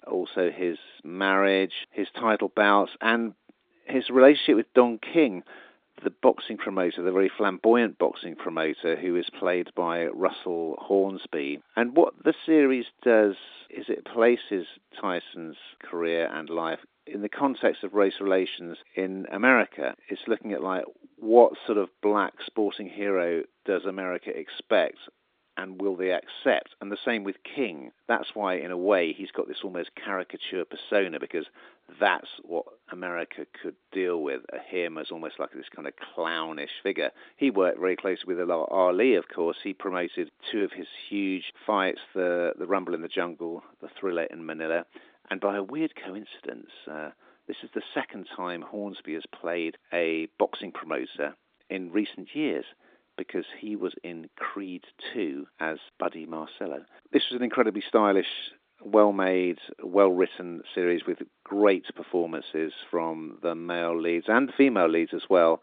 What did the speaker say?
also his marriage his title bouts and his relationship with don king the boxing promoter the very flamboyant boxing promoter who is played by russell hornsby and what the series does is it places tyson's career and life in the context of race relations in america it's looking at like what sort of black sporting hero does america expect and will they accept and the same with king that's why in a way he's got this almost caricature persona because that's what america could deal with a him as almost like this kind of clownish figure he worked very closely with ali of course he promoted two of his huge fights the, the rumble in the jungle the thriller in manila And by a weird coincidence, uh, this is the second time Hornsby has played a boxing promoter in recent years because he was in Creed 2 as Buddy Marcello. This was an incredibly stylish, well made, well written series with great performances from the male leads and the female leads as well.